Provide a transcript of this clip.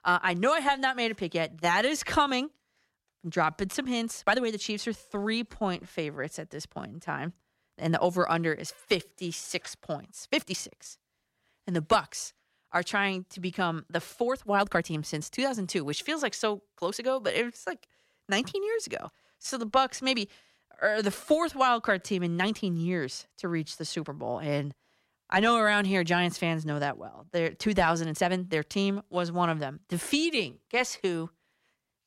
uh, i know i have not made a pick yet that is coming I'm dropping some hints. By the way, the Chiefs are three-point favorites at this point in time, and the over/under is fifty-six points. Fifty-six, and the Bucks are trying to become the fourth wild card team since two thousand two, which feels like so close ago, but it was like nineteen years ago. So the Bucks maybe are the fourth wild card team in nineteen years to reach the Super Bowl, and I know around here, Giants fans know that well. They're two thousand and seven, their team was one of them, defeating guess who.